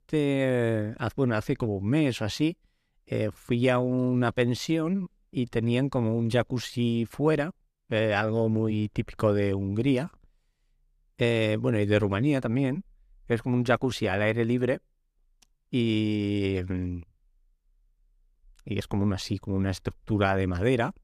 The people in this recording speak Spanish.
bueno, hace como un mes o así, eh, fui a una pensión y tenían como un jacuzzi fuera Eh, algo muy típico de Hungría, Eh, bueno y de Rumanía también. Es como un jacuzzi al aire libre y y es como así como una estructura de madera